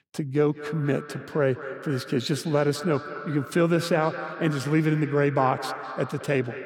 to go commit to pray for these kids. Just let us know. You can fill this out and just leave it in the gray box at the table.